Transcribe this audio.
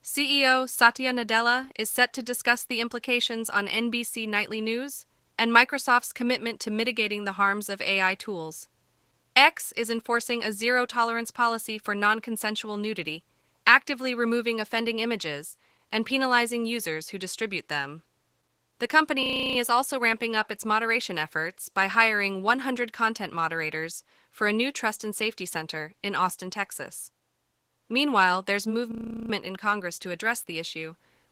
CEO Satya Nadella is set to discuss the implications on NBC Nightly News and Microsoft's commitment to mitigating the harms of AI tools. X is enforcing a zero tolerance policy for non consensual nudity, actively removing offending images, and penalizing users who distribute them. The company is also ramping up its moderation efforts by hiring 100 content moderators for a new trust and safety center in Austin, Texas. Meanwhile, there's movement in Congress to address the issue